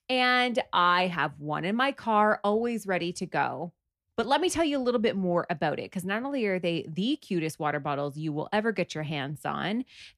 And I have one in my car, always ready to go but let me tell you a little bit more about it because not only are they the cutest water bottles you will ever get your hands on